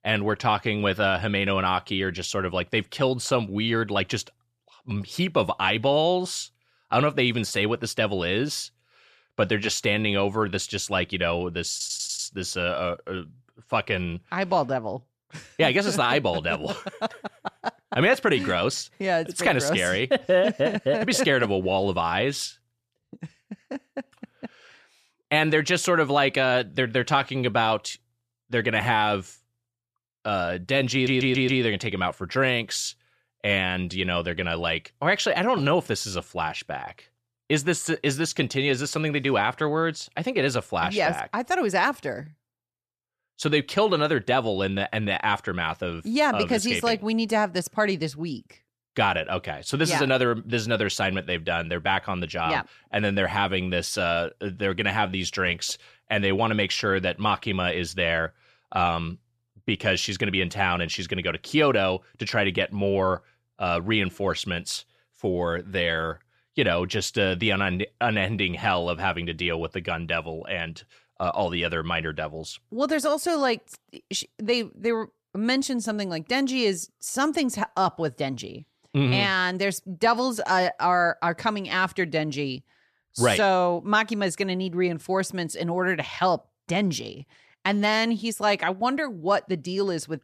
and we're talking with uh himeno and aki are just sort of like they've killed some weird like just heap of eyeballs i don't know if they even say what this devil is but they're just standing over this just like you know this this uh, uh fucking eyeball devil yeah i guess it's the eyeball devil i mean that's pretty gross yeah it's, it's kind of scary i'd be scared of a wall of eyes And they're just sort of like uh they're they're talking about they're gonna have uh Denji, they're gonna take him out for drinks, and you know, they're gonna like or actually I don't know if this is a flashback. Is this is this continue is this something they do afterwards? I think it is a flashback. Yes, I thought it was after. So they've killed another devil in the in the aftermath of Yeah, of because escaping. he's like we need to have this party this week got it okay so this yeah. is another this is another assignment they've done they're back on the job yeah. and then they're having this uh, they're gonna have these drinks and they want to make sure that makima is there um, because she's gonna be in town and she's gonna go to kyoto to try to get more uh, reinforcements for their you know just uh, the un- unending hell of having to deal with the gun devil and uh, all the other minor devils well there's also like they they were mentioned something like denji is something's up with denji Mm-hmm. And there's devils uh, are are coming after Denji, right. so Makima is going to need reinforcements in order to help Denji. And then he's like, "I wonder what the deal is with